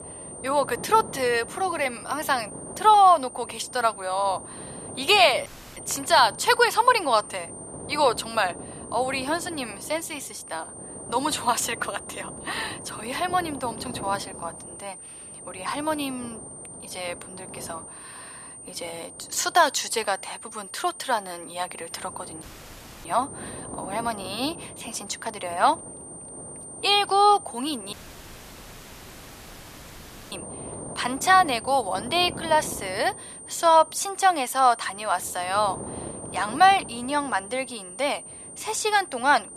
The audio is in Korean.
요거, 그, 트로트 프로그램 항상 틀어놓고 계시더라고요. 이게 진짜 최고의 선물인 것 같아. 이거 정말. 어, 우리 현수님 센스 있으시다. 너무 좋아하실 것 같아요. 저희 할머님도 엄청 좋아하실 것 같은데. 우리 할머님 이제 분들께서 이제 수다 주제가 대부분 트로트라는 이야기를 들었거든요. 어, 할머니 생신 축하드려요. 1902님. 반차 내고 원데이 클라스 수업 신청해서 다녀왔어요. 양말 인형 만들기인데, 3 시간 동안